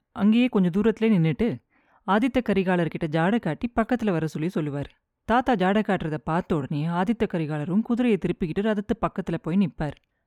அங்கேயே கொஞ்சம் தூரத்துலேயே நின்றுட்டு ஆதித்த கரிகாலர்கிட்ட ஜாட காட்டி பக்கத்தில் வர சொல்லி சொல்லுவார் தாத்தா ஜாட காட்டுறதை பார்த்த உடனே ஆதித்த கரிகாலரும் குதிரையை திருப்பிக்கிட்டு ரதத்து பக்கத்தில் போய் நிற்பார்